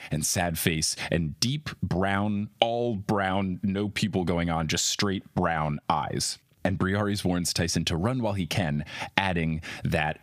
and sad face and deep brown, all brown, no people going on, just straight brown eyes. And Briaris warns Tyson to run while he can, adding that